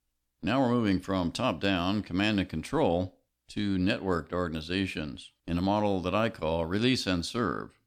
Now we're moving from top down command and control to networked organizations in a model that I call release and serve.